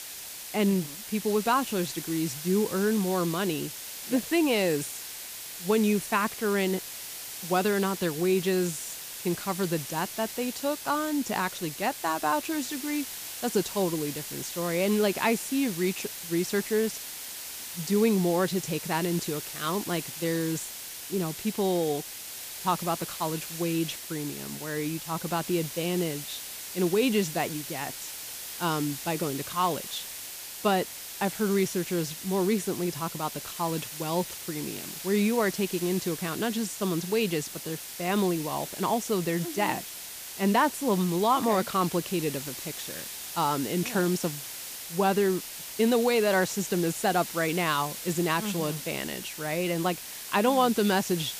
and mm-hmm. people with bachelor's degrees do earn more money. The yeah. thing is, when you factor in whether or not their wages can cover the debt that they took on to actually get that bachelor's degree that's a totally different story. and like i see re- researchers doing more to take that into account. like there's, you know, people talk about the college wage premium where you talk about the advantage in wages that you get um, by going to college. but i've heard researchers more recently talk about the college wealth premium where you are taking into account not just someone's wages but their family wealth and also their mm-hmm. debt. and that's a lot more okay. complicated of a picture. Um, in yeah. terms of whether, in the way that our system is set up right now, is an actual mm-hmm. advantage, right? And like, I don't want the message